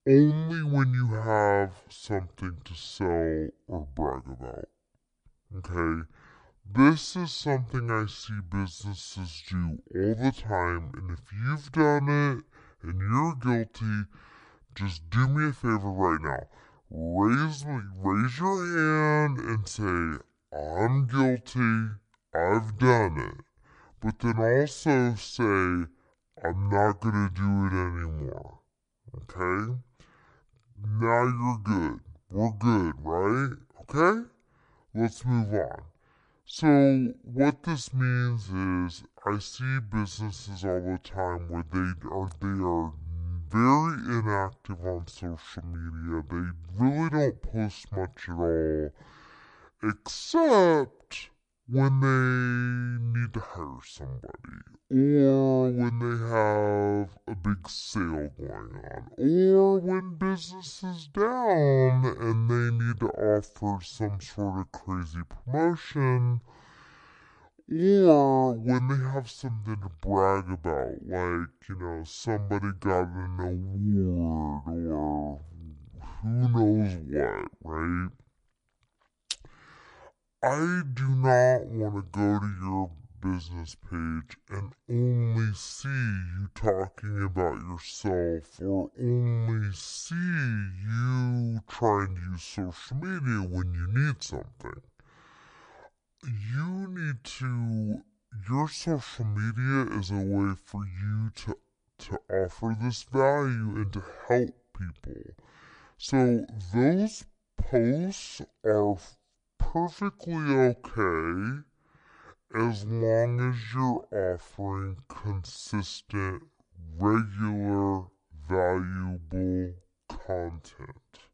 only when you have something to sell or brag about. Okay? This is something I see businesses do all the time and if you've done it and you're guilty, just do me a favor right now. Raise raise your hand and say, "I'm guilty. I've done it." But then also say, "I'm not going to do it anymore." Okay? Now you're good. We're good, right? Okay? Let's move on. So, what this means is I see businesses all the time where they are they are very inactive on social media. They really don't post much at all except when they need to hire somebody or when they have a big sale going on or when business is down and they need to offer some sort of crazy promotion or when they have something to brag about like, you know, somebody got an award or who knows what, right? I do not want to go to your business page and only see you talking about yourself or only see you trying to use social media when you need something. You need to, your social media is a way for you to, to offer this value and to help people. So those posts are perfectly okay as long as you're offering consistent, regular, valuable content.